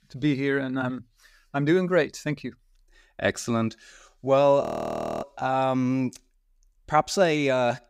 to be here and um, i'm doing great thank you excellent well um perhaps a uh,